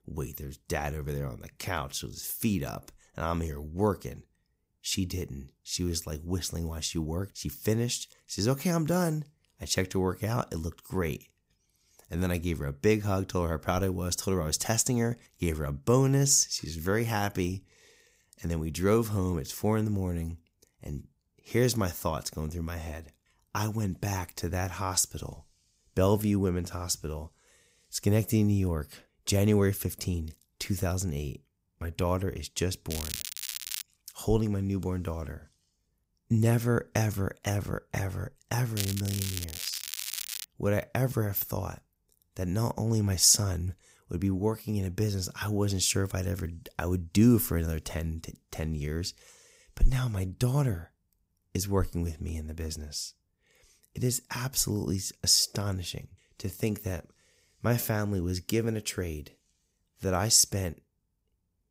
wait, there's dad over there on the couch with his feet up and I'm here working. She didn't. She was like whistling while she worked. She finished, she says, Okay, I'm done. I checked her work out, it looked great and then i gave her a big hug, told her how proud i was, told her i was testing her, gave her a bonus. she was very happy. and then we drove home. it's four in the morning. and here's my thoughts going through my head. i went back to that hospital, bellevue women's hospital, schenectady, new york, january 15, 2008. my daughter is just born. holding my newborn daughter. never, ever, ever, ever, ever in a million years would i ever have thought. That not only my son would be working in a business I wasn't sure if I'd ever I would do for another 10, to 10 years, but now my daughter is working with me in the business. It is absolutely astonishing to think that my family was given a trade that I spent